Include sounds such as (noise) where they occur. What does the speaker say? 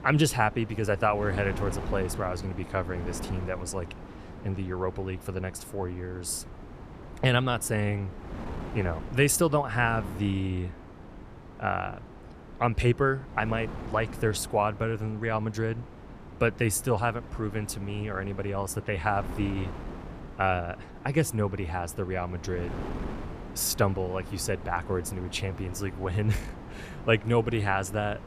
i'm just happy because i thought we we're headed towards a place where i was going to be covering this team that was like in the europa league for the next 4 years and i'm not saying you know they still don't have the uh, on paper i might like their squad better than real madrid but they still haven't proven to me or anybody else that they have the uh i guess nobody has the real madrid stumble like you said backwards into a champions league win (laughs) like nobody has that